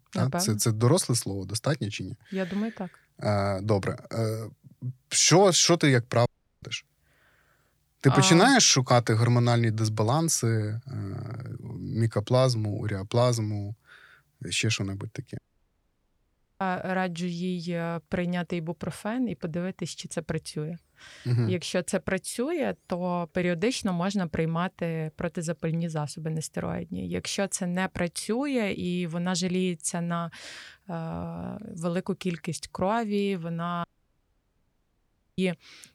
Так? Це, це доросле слово, достатнє чи ні? Я думаю, так. Е, добре. Е, що, що ти, як правило, радиш? Ти а... починаєш шукати гормональні дисбаланси, мікоплазму, уріаплазму, ще що-небудь таке? раджу їй прийняти ібупрофен і подивитись, чи це працює. Угу. Якщо це працює, то періодично можна приймати протизапальні засоби нестероїдні. Якщо це не працює і вона жаліється на велику кількість крові, вона її